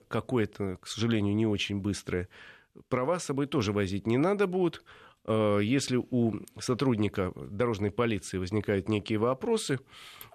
какое-то, к сожалению, не очень быстрое права с собой тоже возить не надо будет. Если у сотрудника дорожной полиции возникают некие вопросы,